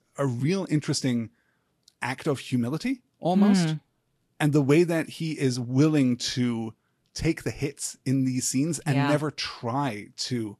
a real interesting act of humility almost. Mm and the way that he is willing to take the hits in these scenes and yeah. never try to